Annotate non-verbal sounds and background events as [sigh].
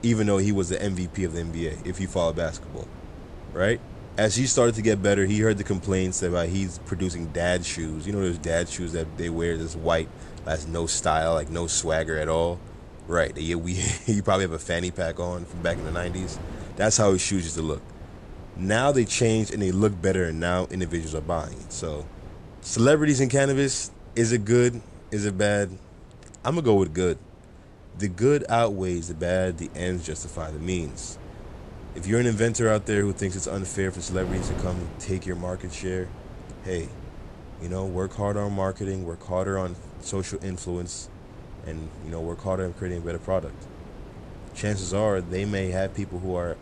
even though he was the MVP of the NBA if you follow basketball, right? As he started to get better, he heard the complaints about he's producing dad shoes. You know, those dad shoes that they wear this white, that's no style, like no swagger at all. Right. You [laughs] probably have a fanny pack on from back in the 90s. That's how his shoes used to look. Now they changed and they look better, and now individuals are buying it. So, celebrities in cannabis, is it good? Is it bad? I'm going to go with good. The good outweighs the bad. The ends justify the means. If you're an inventor out there who thinks it's unfair for celebrities to come take your market share, hey, you know, work hard on marketing, work harder on social influence, and, you know, work harder on creating a better product. Chances are they may have people who are